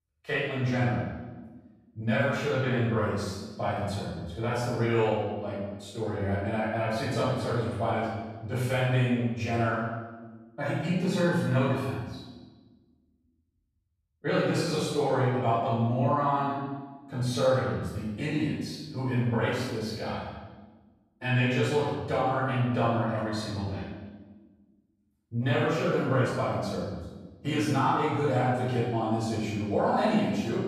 Caitlyn Jenner never should have been embraced by conservatives, because that's the real like story here. And, I, and I've seen some conservatives respond as defending Jenner. He deserves no defense. Really, this is a story about the moron conservatives, the idiots who embrace this guy, and they just look dumber and dumber every single day never should have been embraced by conservatives. He is not a good advocate on this issue or on any issue,